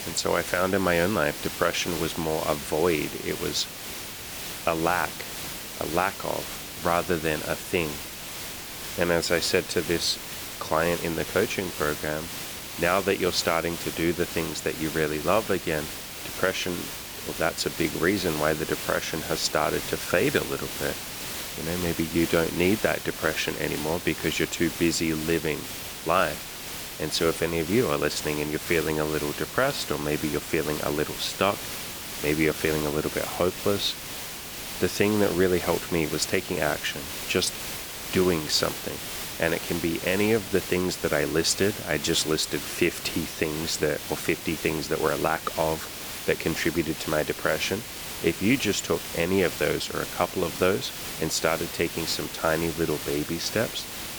And so I found in my own life, depression was more a void. It was a lack, a lack of rather than a thing. And as I said to this client in the coaching program, now that you're starting to do the things that you really love again, depression, or well, that's a big reason why the depression has started to fade a little bit. You know, maybe you don't need that depression anymore because you're too busy living life. And so, if any of you are listening and you're feeling a little depressed, or maybe you're feeling a little stuck, maybe you're feeling a little bit hopeless, the thing that really helped me was taking action, just doing something. And it can be any of the things that I listed. I just listed 50 things that, or 50 things that were a lack of that contributed to my depression. If you just took any of those or a couple of those and started taking some tiny little baby steps,